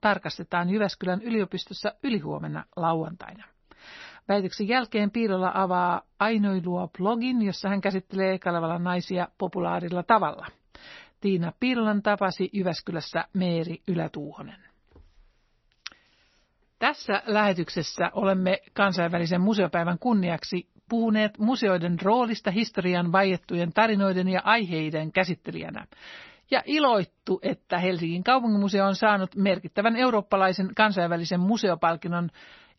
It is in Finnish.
tarkastetaan Jyväskylän yliopistossa ylihuomenna lauantaina. Väitöksen jälkeen Piirolla avaa ainoilua blogin, jossa hän käsittelee Kalevalan naisia populaarilla tavalla. Tiina Pirlan tapasi Yväskylässä Meeri Ylätuhonen. Tässä lähetyksessä olemme kansainvälisen museopäivän kunniaksi puhuneet museoiden roolista historian vaiettujen tarinoiden ja aiheiden käsittelijänä. Ja iloittu, että Helsingin kaupungin on saanut merkittävän eurooppalaisen kansainvälisen museopalkinnon.